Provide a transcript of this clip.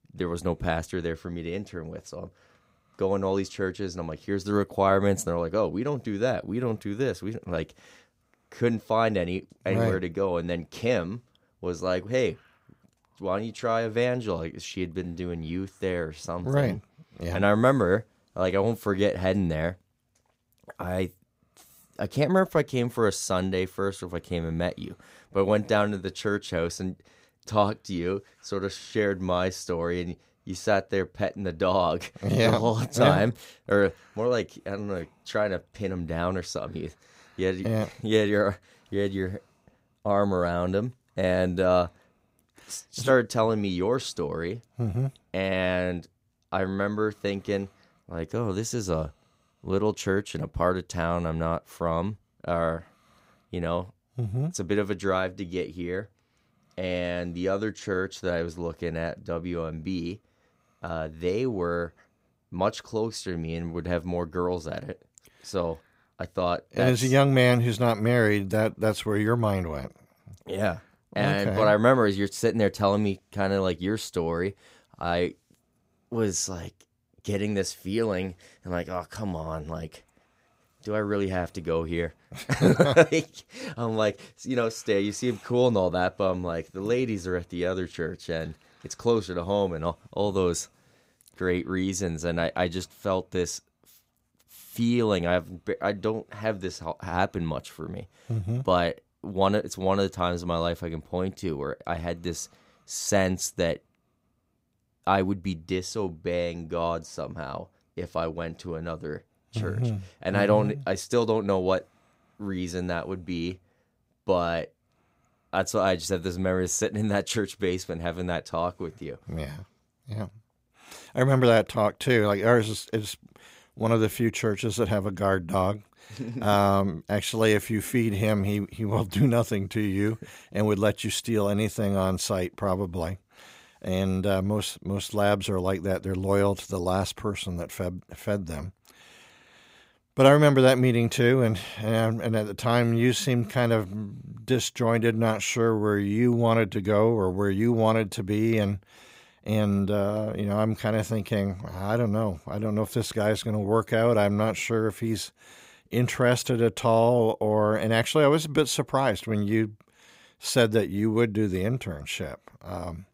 there was no pastor there for me to intern with so i'm going to all these churches and i'm like here's the requirements and they're like oh we don't do that we don't do this we don't, like couldn't find any anywhere right. to go and then kim was like hey why don't you try evangel like she had been doing youth there or something right yeah and i remember like I won't forget heading there. I I can't remember if I came for a Sunday first or if I came and met you, but I went down to the church house and talked to you. Sort of shared my story, and you sat there petting the dog yeah. the whole time, yeah. or more like I don't know, like trying to pin him down or something. You, you, had your, yeah. you had your you had your arm around him and uh, started telling me your story, mm-hmm. and I remember thinking. Like oh this is a little church in a part of town I'm not from, or you know mm-hmm. it's a bit of a drive to get here, and the other church that I was looking at WMB, uh, they were much closer to me and would have more girls at it, so I thought that's... and as a young man who's not married that that's where your mind went yeah and okay. what I remember is you're sitting there telling me kind of like your story I was like getting this feeling and like oh come on like do i really have to go here like, i'm like you know stay you seem cool and all that but i'm like the ladies are at the other church and it's closer to home and all, all those great reasons and i, I just felt this feeling i have i don't have this happen much for me mm-hmm. but one it's one of the times in my life i can point to where i had this sense that I would be disobeying God somehow if I went to another church. Mm-hmm. And mm-hmm. I don't I still don't know what reason that would be, but that's why I just have this memory of sitting in that church basement having that talk with you. Yeah. Yeah. I remember that talk too. Like ours is it's one of the few churches that have a guard dog. um, actually if you feed him he, he will do nothing to you and would let you steal anything on site, probably. And uh, most most labs are like that. They're loyal to the last person that fed, fed them. But I remember that meeting too and, and and at the time you seemed kind of disjointed, not sure where you wanted to go or where you wanted to be and and uh, you know, I'm kinda thinking, I don't know. I don't know if this guy's gonna work out. I'm not sure if he's interested at all or and actually I was a bit surprised when you said that you would do the internship. Um